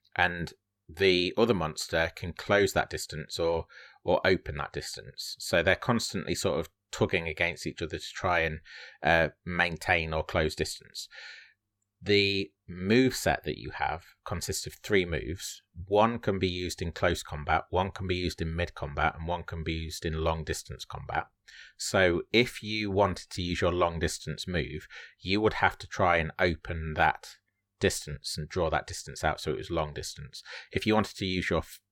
and the other monster can close that distance or or open that distance so they're constantly sort of tugging against each other to try and uh, maintain or close distance the move set that you have consists of three moves one can be used in close combat one can be used in mid combat and one can be used in long distance combat so if you wanted to use your long distance move you would have to try and open that distance and draw that distance out so it was long distance if you wanted to use your